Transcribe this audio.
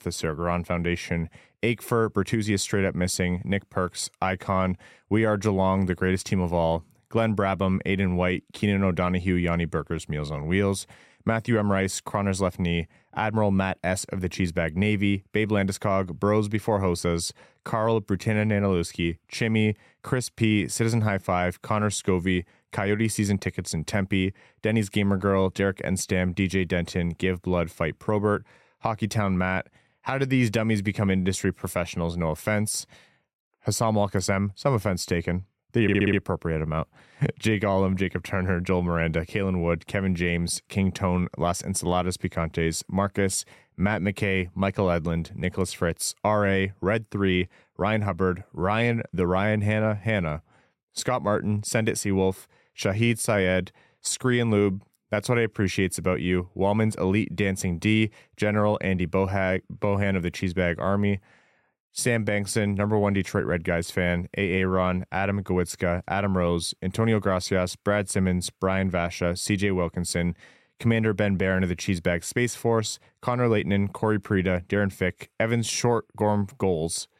the Garon Foundation, Aikfur Bertusia straight up missing. Nick Perks, Icon, We Are Geelong, the greatest team of all. Glenn Brabham, Aiden White, Keenan O'Donohue, Yanni Burkers, Meals on Wheels. Matthew M. Rice, Croner's Left Knee, Admiral Matt S. of the Cheesebag Navy, Babe Landeskog, Bros Before Hosas, Carl Brutina Nanoluski, Chimmy, Chris P., Citizen High Five, Connor Scovey, Coyote Season Tickets, in Tempe, Denny's Gamer Girl, Derek Enstam, DJ Denton, Give Blood, Fight Probert, Hockey Town Matt. How did these dummies become industry professionals? No offense. Hassan al some offense taken the appropriate amount, Jay Gollum, Jacob Turner, Joel Miranda, kaylin Wood, Kevin James, King Tone, Las Ensaladas Picantes, Marcus, Matt McKay, Michael Edland, Nicholas Fritz, RA, Red 3, Ryan Hubbard, Ryan, the Ryan Hannah, Hannah, Scott Martin, Send It Seawolf, Shaheed Syed, Scree and Lube, That's What I Appreciate's About You, Walman's Elite Dancing D, General Andy Bohan of the Cheesebag Army, Sam Bankson, number one Detroit Red Guys fan, A.A. Ron, Adam Gowitska, Adam Rose, Antonio Gracias, Brad Simmons, Brian Vasha, C.J. Wilkinson, Commander Ben Barron of the Cheesebag Space Force, Connor Leighton, Corey Perita, Darren Fick, Evans short gorm goals,